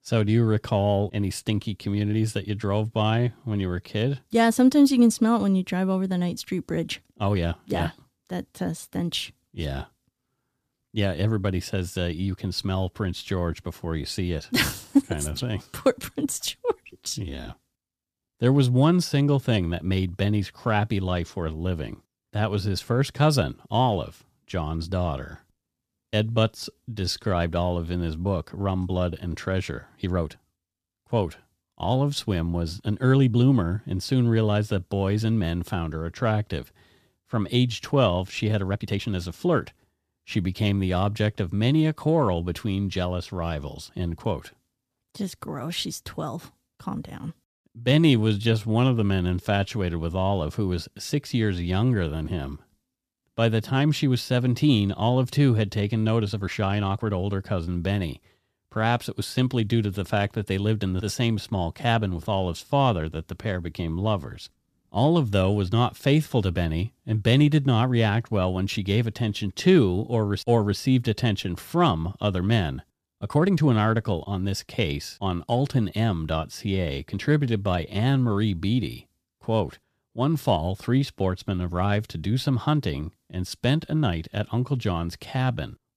So, do you recall any stinky communities that you drove by when you were a kid? Yeah, sometimes you can smell it when you drive over the Knight Street Bridge. Oh, yeah. Yeah, yeah. that uh, stench. Yeah. Yeah, everybody says that uh, you can smell Prince George before you see it, kind That's of thing. Poor Prince George. Yeah there was one single thing that made benny's crappy life worth living that was his first cousin olive john's daughter ed butts described olive in his book rum, blood and treasure he wrote quote, olive swim was an early bloomer and soon realized that boys and men found her attractive from age twelve she had a reputation as a flirt she became the object of many a quarrel between jealous rivals. End quote. just grow she's twelve calm down. Benny was just one of the men infatuated with Olive who was 6 years younger than him. By the time she was 17, Olive too had taken notice of her shy and awkward older cousin Benny. Perhaps it was simply due to the fact that they lived in the same small cabin with Olive's father that the pair became lovers. Olive though was not faithful to Benny, and Benny did not react well when she gave attention to or, re- or received attention from other men. According to an article on this case on altonm.ca contributed by Anne Marie Beattie, quote, "One fall three sportsmen arrived to do some hunting and spent a night at Uncle John's cabin.